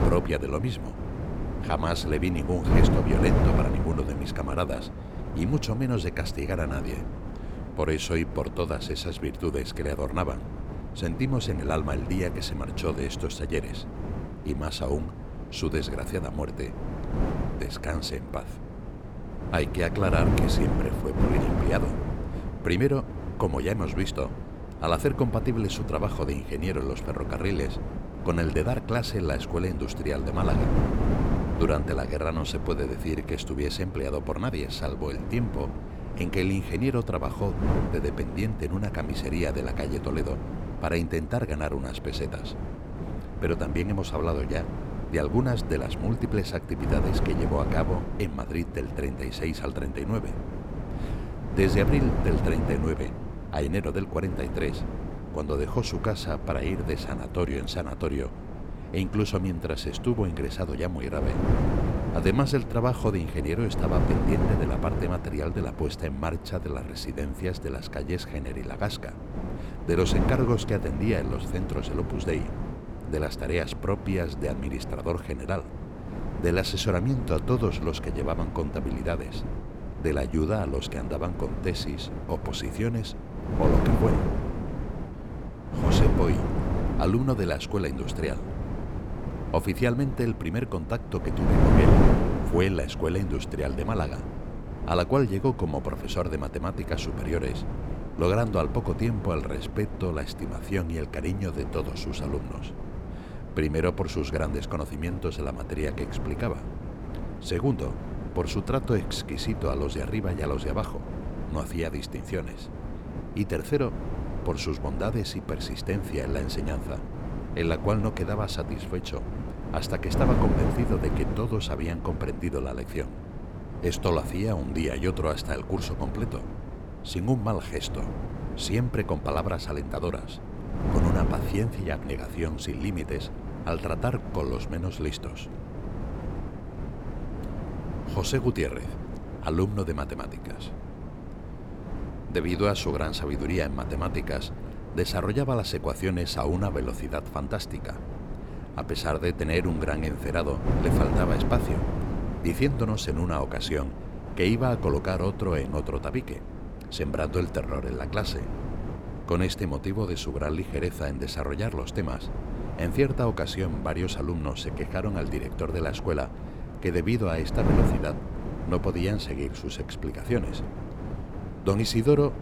propia de lo mismo. Jamás le vi ningún gesto violento para ninguno de mis camaradas y mucho menos de castigar a nadie. Por eso y por todas esas virtudes que le adornaban, sentimos en el alma el día que se marchó de estos talleres, y más aún su desgraciada muerte. Descanse en paz. Hay que aclarar que siempre fue pulir empleado. Primero, como ya hemos visto, al hacer compatible su trabajo de ingeniero en los ferrocarriles con el de dar clase en la Escuela Industrial de Málaga. Durante la guerra no se puede decir que estuviese empleado por nadie, salvo el tiempo en que el ingeniero trabajó de dependiente en una camisería de la calle Toledo para intentar ganar unas pesetas. Pero también hemos hablado ya de algunas de las múltiples actividades que llevó a cabo en Madrid del 36 al 39. Desde abril del 39 a enero del 43, cuando dejó su casa para ir de sanatorio en sanatorio, e incluso mientras estuvo ingresado ya muy grave, además del trabajo de ingeniero estaba pendiente de la parte material de la puesta en marcha de las residencias de las calles Gener y Lagasca, de los encargos que atendía en los centros del Opus DEI, de las tareas propias de administrador general, del asesoramiento a todos los que llevaban contabilidades, de la ayuda a los que andaban con tesis, oposiciones o lo que fuera. José Poy, alumno de la Escuela Industrial. Oficialmente el primer contacto que tuve con él fue en la Escuela Industrial de Málaga, a la cual llegó como profesor de matemáticas superiores, logrando al poco tiempo el respeto, la estimación y el cariño de todos sus alumnos. Primero, por sus grandes conocimientos en la materia que explicaba. Segundo, por su trato exquisito a los de arriba y a los de abajo, no hacía distinciones. Y tercero, por sus bondades y persistencia en la enseñanza, en la cual no quedaba satisfecho hasta que estaba convencido de que todos habían comprendido la lección. Esto lo hacía un día y otro hasta el curso completo, sin un mal gesto, siempre con palabras alentadoras, con una paciencia y abnegación sin límites al tratar con los menos listos. José Gutiérrez, alumno de matemáticas. Debido a su gran sabiduría en matemáticas, desarrollaba las ecuaciones a una velocidad fantástica. A pesar de tener un gran encerado, le faltaba espacio, diciéndonos en una ocasión que iba a colocar otro en otro tabique, sembrando el terror en la clase. Con este motivo de su gran ligereza en desarrollar los temas, en cierta ocasión varios alumnos se quejaron al director de la escuela, que debido a esta velocidad no podían seguir sus explicaciones. Don Isidoro